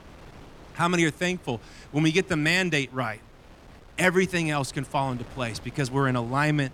How many are thankful when we get the mandate right? Everything else can fall into place because we're in alignment